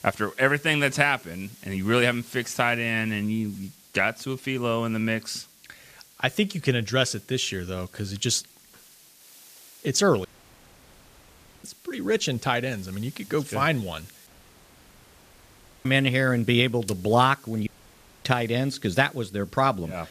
after everything that's happened and you really haven't fixed tight end and you, you got to a philo in the mix. I think you can address it this year though. Cause it just, it's early, it's pretty rich in tight ends. I mean, you could go that's find good. one. come in here and be able to block when you tight ends? Because that was their problem. Yeah.